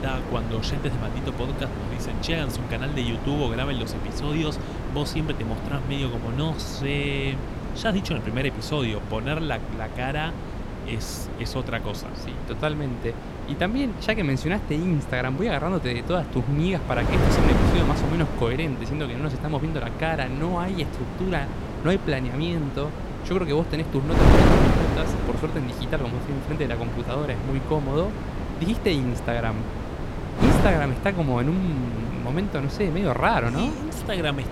Cuando oyentes de maldito podcast nos dicen, che, un canal de YouTube o graben los episodios, vos siempre te mostrás medio como no sé. Ya has dicho en el primer episodio, poner la, la cara. Es, es otra cosa. Sí, totalmente. Y también, ya que mencionaste Instagram, voy agarrándote de todas tus migas para que esto sea un episodio más o menos coherente, siendo que no nos estamos viendo la cara, no hay estructura, no hay planeamiento. Yo creo que vos tenés tus notas, yo tengo mis notas, por suerte, en digital, como estoy enfrente de la computadora, es muy cómodo. Dijiste Instagram. Instagram está como en un momento, no sé, medio raro, ¿no? Sí, Instagram